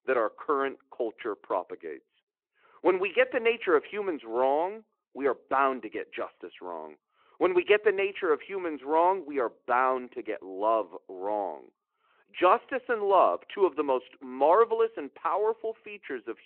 that our current culture propagates. When we get the nature of humans wrong, we are bound to get justice wrong. When we get the nature of humans wrong, we are bound to get love wrong. Justice and love, two of the most marvelous and powerful features of